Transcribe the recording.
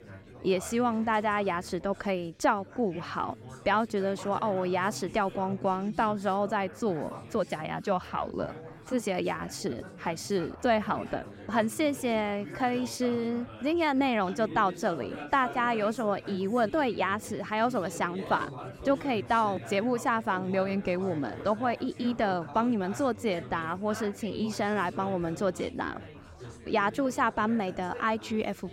，也希望大家牙齿都可以照顾好，不要觉得说哦，我牙齿掉光光，到时候再做做假牙就好了。自己的牙齿还是最好的。很谢谢柯医师，今天的内容就到这里。大家有什么疑问，对牙齿还有什么想法，就可以到节目下方留言给我们，都会一一的帮你们做解答，或是请医生来帮我们做解答。牙柱下班美的